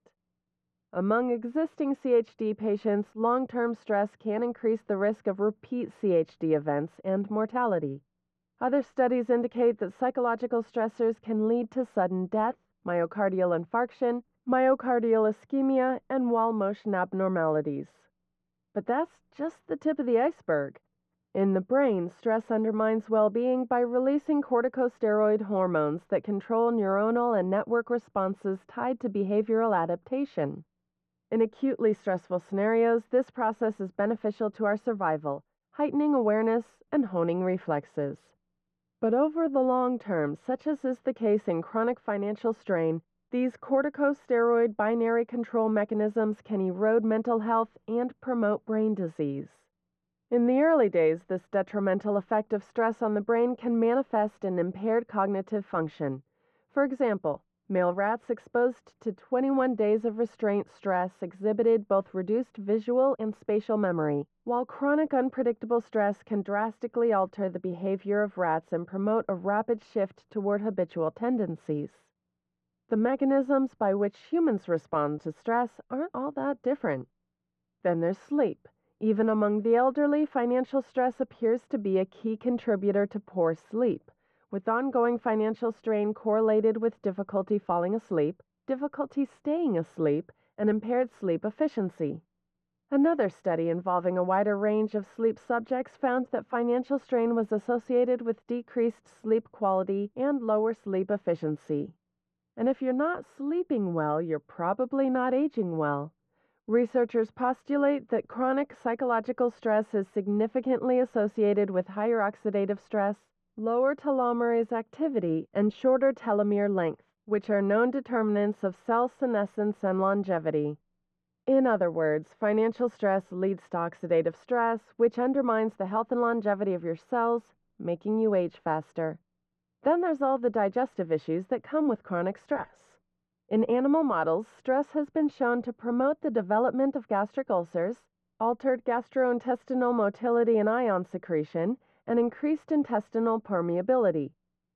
Among existing CHD patients, long-term stress can increase the risk of repeat CHD events and mortality. Other studies indicate that psychological stressors can lead to sudden death, myocardial infarction, myocardial ischemia, and wall motion abnormalities. But that's just the tip of the iceberg. In the brain, stress undermines well being by releasing corticosteroid hormones that control neuronal and network responses tied to behavioral adaptation. In acutely stressful scenarios, this process is beneficial to our survival, heightening awareness and honing reflexes. But over the long term, such as is the case in chronic financial strain, these corticosteroid binary control mechanisms can erode mental health and promote brain disease. In the early days, this detrimental effect of stress on the brain can manifest in impaired cognitive function. For example, male rats exposed to 21 days of restraint stress exhibited both reduced visual and spatial memory, while chronic unpredictable stress can drastically alter the behavior of rats and promote a rapid shift toward habitual tendencies. The mechanisms by which humans respond to stress aren't all that different. Then there's sleep. Even among the elderly, financial stress appears to be a key contributor to poor sleep, with ongoing financial strain correlated with difficulty falling asleep, difficulty staying asleep, and impaired sleep efficiency. Another study involving a wider range of sleep subjects found that financial strain was associated with decreased sleep quality and lower sleep efficiency. And if you're not sleeping well, you're probably not aging well. Researchers postulate that chronic psychological stress is significantly associated with higher oxidative stress, lower telomerase activity, and shorter telomere length, which are known determinants of cell senescence and longevity. In other words, financial stress leads to oxidative stress, which undermines the health and longevity of your cells, making you age faster. Then there's all the digestive issues that come with chronic stress. In animal models, stress has been shown to promote the development of gastric ulcers, altered gastrointestinal motility and ion secretion, and increased intestinal permeability.